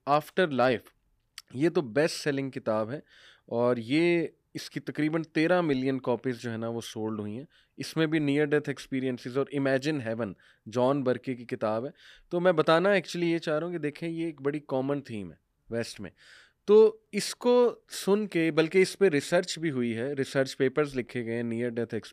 after life یہ تو best selling کتاب ہے اور یہ اس کی تقریباً تیرہ ملین کاپیز جو ہے نا وہ سولڈ ہوئی ہیں اس میں بھی نیئر ڈیتھ ایکسپیرینسز اور امیجن ہیون جان برکی کی کتاب ہے تو میں بتانا ایکچولی یہ چاہ رہا ہوں کہ دیکھیں یہ ایک بڑی کامن تھیم ہے ویسٹ میں تو اس کو سن کے بلکہ اس پہ ریسرچ بھی ہوئی ہے ریسرچ پیپرز لکھے گئے ہیں نیئر ڈیتھ